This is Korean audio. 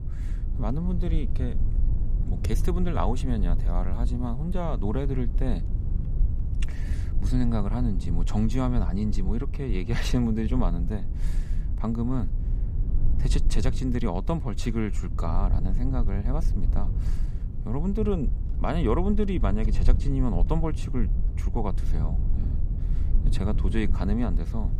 많은 분들이 이렇게 뭐 게스트 분들 나오시면 야 대화를 하지만 혼자 노래 들을 때 무슨 생각을 하는지 뭐정지하면 아닌지 뭐 이렇게 얘기하시는 분들이 좀 많은데 방금은. 대체 제작진들이 어떤 벌칙을 줄까라는 생각을 해봤습니다. 여러분들은 만약 여러분들이 만약에 제작진이면 어떤 벌칙을 줄것 같으세요? 네. 제가 도저히 가늠이 안 돼서